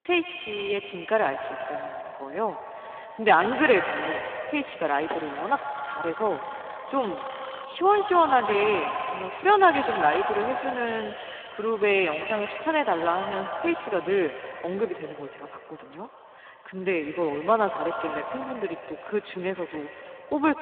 진가를 알수 있다는 거예요. 근데 안 그래도 스테이씨가 라이브를 워낙 잘해서 좀 시원시원하게 정말 후련하게 좀 라이브를 해주는 그룹의 영상을 추천해달라 하면 스테이씨가 늘 언급이 되는 걸 제가 봤거든요. 근데 이걸 얼마나 잘했길래 팬분들이 또그 중에서도